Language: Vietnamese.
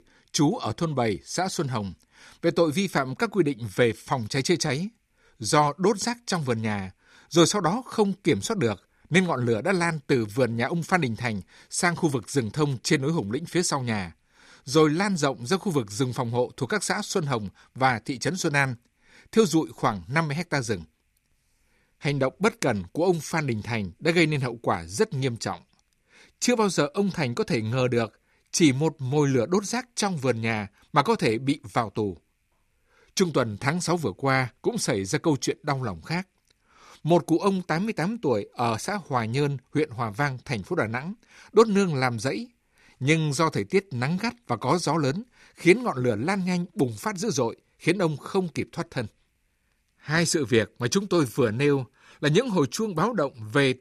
chú ở thôn Bảy, xã Xuân Hồng, về tội vi phạm các quy định về phòng cháy chữa cháy. Do đốt rác trong vườn nhà, rồi sau đó không kiểm soát được, nên ngọn lửa đã lan từ vườn nhà ông Phan Đình Thành sang khu vực rừng thông trên núi hồng Lĩnh phía sau nhà, rồi lan rộng ra khu vực rừng phòng hộ thuộc các xã Xuân Hồng và thị trấn Xuân An, thiêu dụi khoảng 50 hecta rừng hành động bất cẩn của ông Phan Đình Thành đã gây nên hậu quả rất nghiêm trọng. Chưa bao giờ ông Thành có thể ngờ được, chỉ một mồi lửa đốt rác trong vườn nhà mà có thể bị vào tù. Trung tuần tháng 6 vừa qua cũng xảy ra câu chuyện đau lòng khác. Một cụ ông 88 tuổi ở xã Hòa Nhơn, huyện Hòa Vang, thành phố Đà Nẵng, đốt nương làm rẫy nhưng do thời tiết nắng gắt và có gió lớn khiến ngọn lửa lan nhanh bùng phát dữ dội, khiến ông không kịp thoát thân. Hai sự việc mà chúng tôi vừa nêu là những hồi chuông báo động về